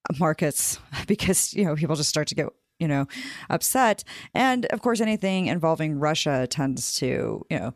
markets because, you know, people just start to get, you know, upset. And of course, anything involving Russia tends to, you know,